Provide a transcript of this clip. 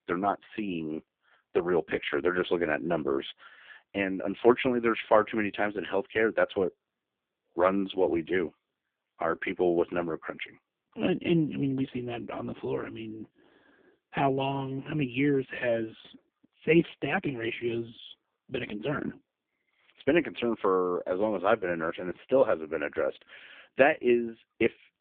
they're not seeing the real picture. They're just looking at numbers. And unfortunately, there's far too many times in healthcare that's what runs what we do are people with number crunching. And, and I mean, we've seen that on the floor. I mean, how long, how many years has safe staffing ratios been a concern? It's been a concern for as long as I've been a nurse, and it still hasn't been addressed. That is, if